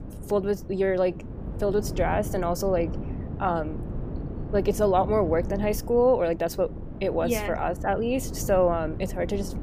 filled with you're like filled with stress and also like um like it's a lot more work than high school or like that's what it was yeah. for us at least so um it's hard to just